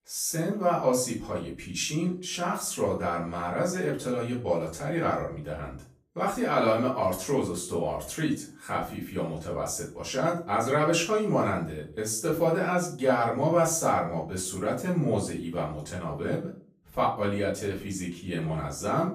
سن و آسیب های پیشین شخص را در معرض ابتلای بالاتری قرار می دهند. وقتی علائم آرتروز و آرتریت خفیف یا متوسط باشد از روش هایی مانند استفاده از گرما و سرما به صورت موضعی و متناوب فعالیت فیزیکی منظم